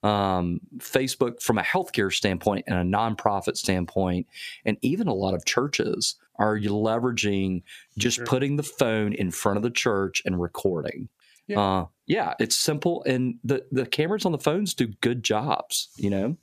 um, Facebook, from a healthcare standpoint and a nonprofit standpoint, and even a lot of churches are leveraging just sure. putting the phone in front of the church and recording. Yeah. Uh, yeah, it's simple and the, the cameras on the phones do good jobs, you know?